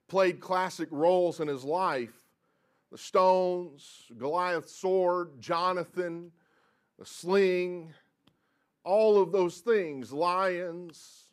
played classic roles in his life the stones, Goliath's sword, Jonathan, the sling, all of those things lions,